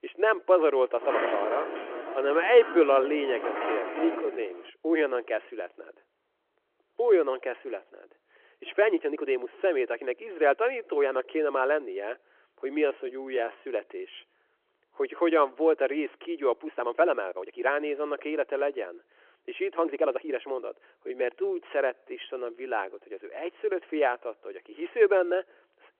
És nem pazarolta a szavakat arra, hanem egyből a lényegre tért. Nikodémus, újonnan kell születned. Újonnan kell születned. És felnyitja Nikodémus szemét, akinek Izrael tanítójának kéne már lennie, hogy mi az, hogy újjá születés hogy hogyan volt a rész kígyó a pusztában felemelve, hogy aki ránéz, annak élete legyen. És itt hangzik el az a híres mondat, hogy mert úgy szerett Isten a világot, hogy az ő egyszörött fiát adta, hogy aki hisző benne, az